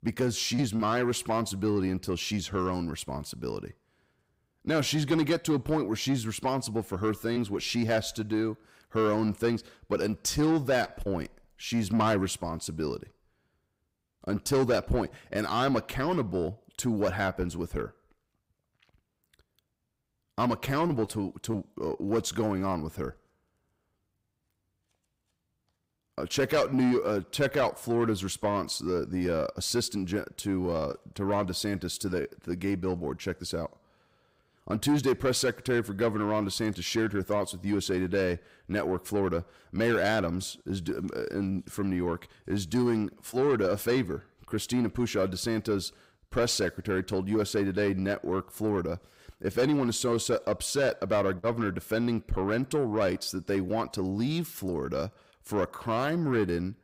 because she's my responsibility until she's her own responsibility. Now she's going to get to a point where she's responsible for her things, what she has to do, her own things, but until that point, she's my responsibility. Until that point, and I'm accountable to what happens with her. I'm accountable to to uh, what's going on with her. Uh, check out New, uh, Check out Florida's response. The the uh, assistant je- to uh, to Ron DeSantis to the, the gay billboard. Check this out. On Tuesday, press secretary for Governor Ron DeSantis shared her thoughts with USA Today Network Florida. Mayor Adams is do- in from New York. Is doing Florida a favor. Christina de DeSantis' press secretary told USA Today Network Florida, "If anyone is so su- upset about our governor defending parental rights that they want to leave Florida." for a crime-ridden